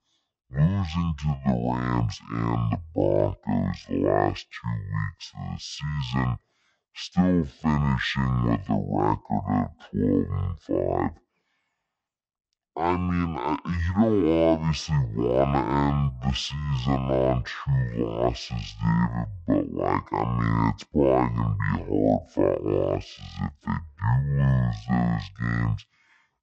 losing to the Rams and the Broncos the last two weeks of the season, still finishing with a record of 12 and 5 i mean you don't obviously want to end the season on two losses david but like i mean it's probably going to be hard fought losses if they do lose those games